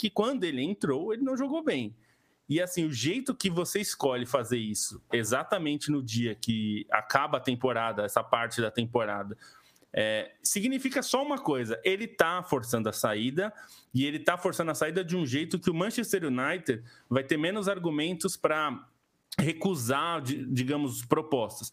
quando ele entrou, ele não jogou bem. E assim, o jeito que você escolhe fazer isso, exatamente no dia que acaba a temporada, essa parte da temporada, é, significa só uma coisa: ele tá forçando a saída, e ele tá forçando a saída de um jeito que o Manchester United vai ter menos argumentos para. Recusar, digamos, propostas.